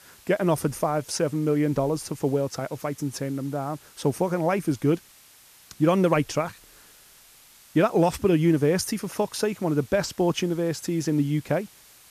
getting offered five, seven million dollars for world title fights and turn them down. So fucking life is good. You're on the right track. You're at Loughborough University for fuck's sake, one of the best sports universities in the UK,